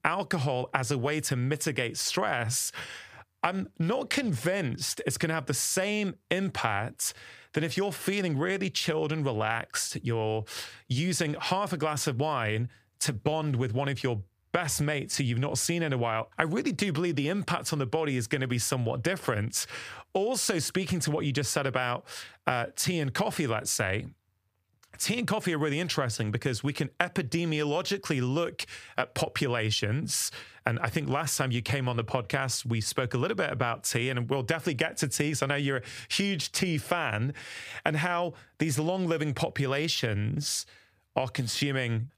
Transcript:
alcohol as a way to mitigate stress i'm not convinced it's going to have the same impact then if you're feeling really chilled and relaxed you're using half a glass of wine to bond with one of your best mates who you've not seen in a while i really do believe the impact on the body is going to be somewhat different also speaking to what you just said about uh, tea and coffee let's say tea and coffee are really interesting because we can epidemiologically look at populations and I think last time you came on the podcast, we spoke a little bit about tea and we'll definitely get to tea. So I know you're a huge tea fan and how these long living populations are consuming